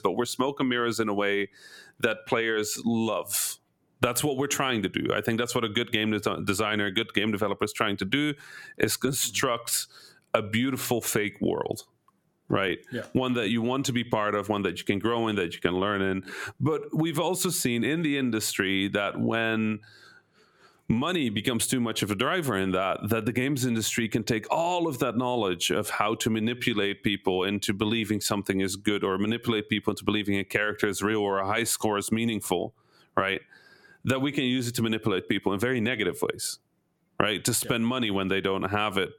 but we're smoke and mirrors in a way that players love. That's what we're trying to do. I think that's what a good game des- designer, a good game developer is trying to do is construct a beautiful fake world right yeah. one that you want to be part of one that you can grow in that you can learn in but we've also seen in the industry that when money becomes too much of a driver in that that the games industry can take all of that knowledge of how to manipulate people into believing something is good or manipulate people into believing a character is real or a high score is meaningful right that we can use it to manipulate people in very negative ways right to spend yeah. money when they don't have it